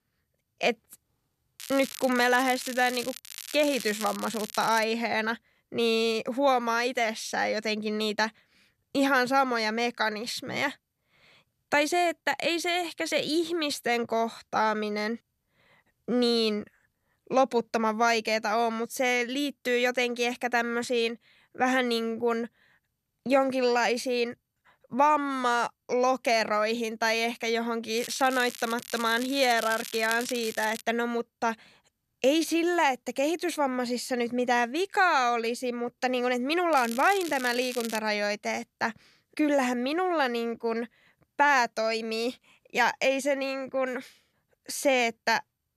et nyt kun me lähestytään niinku kehitysvammaisuutta aiheena, niin huomaa itsessään jotenkin niitä ihan samoja mekanismeja. Tai se, että ei se ehkä se ihmisten kohtaaminen niin loputtoman vaikeita ole, mutta se liittyy jotenkin ehkä tämmöisiin vähän niin kuin jonkinlaisiin vamma- lokeroihin tai ehkä johonkin sanoittamattomaan hierarkiaan siitä, että no mutta ei sillä, että kehitysvammaisissa nyt mitään vikaa olisi, mutta niin kuin, että minulla on vain tämä liikuntarajoite, että kyllähän minulla niin kuin pää toimii ja ei se niin kuin se, että